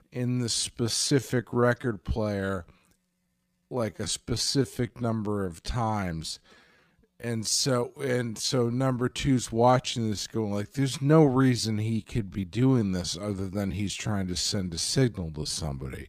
in the specific record player like a specific number of times and so and so number two's watching this going like there's no reason he could be doing this other than he's trying to send a signal to somebody